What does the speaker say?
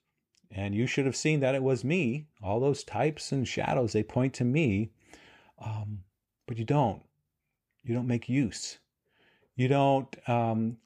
And you should have seen that it was me. All those types and shadows, they point to me. Um, but you don't. You don't make use. You don't um,